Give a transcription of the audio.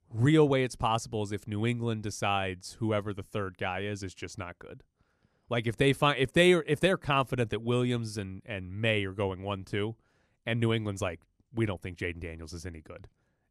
real way it's possible is if New England decides whoever the third guy is is just not good. Like if they find if they are if they're confident that Williams and, and May are going one two, and New England's like, we don't think Jaden Daniels is any good,